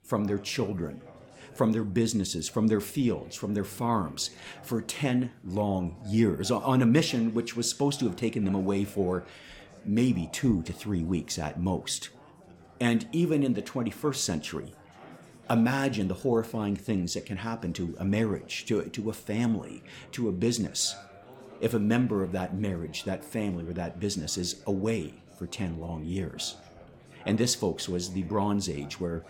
from their children, from their businesses, from their fields, from their farms, for 10 long years on a mission which was supposed to have taken them away for maybe two to three weeks at most. And even in the 21st century, imagine the horrifying things that can happen to a marriage, to a family, to a business, if a member of that marriage, that family, or that business is away for 10 long years. And this, folks, was the Bronze Age, where